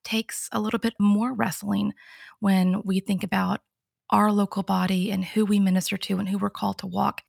takes a little bit more wrestling when we think about our local body and who we minister to and who we're called to walk